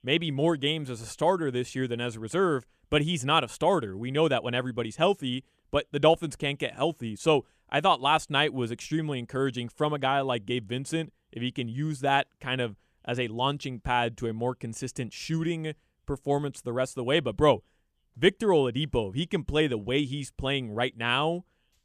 maybe more games as a starter this year than as a reserve. But he's not a starter. We know that when everybody's healthy, but the Dolphins can't get healthy. So I thought last night was extremely encouraging from a guy like Gabe Vincent. If he can use that kind of as a launching pad to a more consistent shooting performance the rest of the way, but bro, Victor Oladipo—he can play the way he's playing right now.